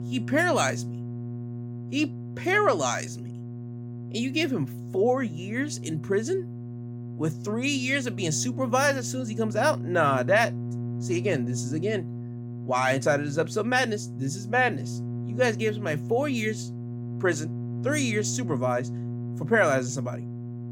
He paralyzed me. He paralyzed me. And you give him four years in prison? With three years of being supervised as soon as he comes out? Nah, that see again, this is again why inside of this episode Madness, this is madness. You guys gave somebody four years prison, three years supervised for paralyzing somebody.